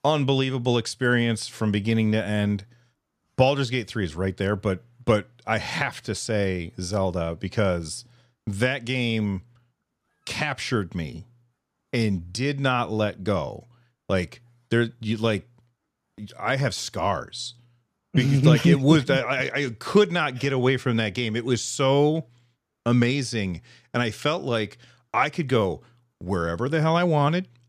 unbelievable experience from beginning to end. Baldur's Gate three is right there, but but I have to say Zelda because that game captured me and did not let go. Like there, you, like I have scars. like it was, I, I could not get away from that game. It was so amazing, and I felt like I could go wherever the hell I wanted